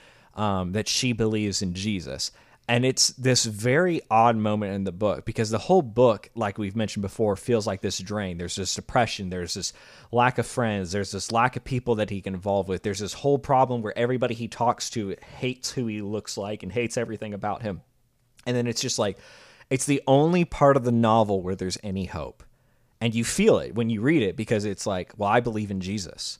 um, that she believes in Jesus. And it's this very odd moment in the book because the whole book, like we've mentioned before, feels like this drain. There's this depression, there's this lack of friends, there's this lack of people that he can involve with. There's this whole problem where everybody he talks to hates who he looks like and hates everything about him. And then it's just like, it's the only part of the novel where there's any hope and you feel it when you read it because it's like well i believe in jesus